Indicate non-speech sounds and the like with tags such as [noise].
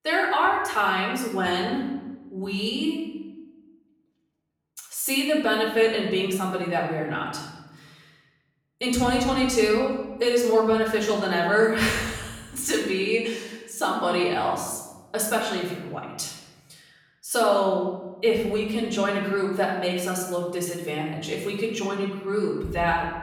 there are times when we see the benefit in being somebody that we are not. In 2022, it is more beneficial than ever [laughs] to be somebody else, especially if you're white. So if we can join a group that makes us look disadvantaged if we could join a group that